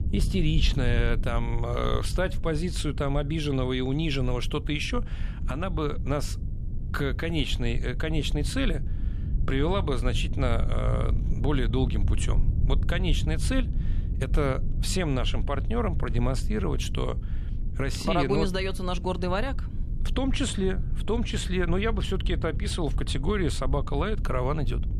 истеричная там, встать в позицию там, обиженного и униженного что то еще она бы нас к конечной, конечной цели привела бы значительно более долгим путем вот конечная цель это всем нашим партнерам продемонстрировать что россия не ну, сдается наш гордый варяк? В том числе, в том числе, но я бы все-таки это описывал в категории собака лает, караван идет.